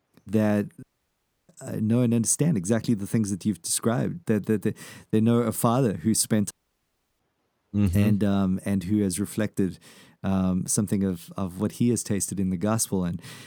that uh, know and understand exactly the things that you've described that that they, they know a father who spent time mm-hmm. and um and who has reflected um something of of what he has tasted in the gospel and